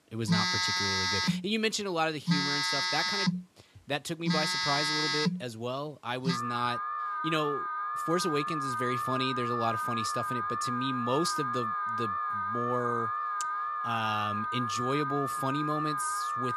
it was not particularly good and you mentioned a lot of the humor and stuff that kind of that took me by surprise a little bit as well i was not you know Force Awakens is very funny. There's a lot of funny stuff in it, but to me, most of the the more um, enjoyable, funny moments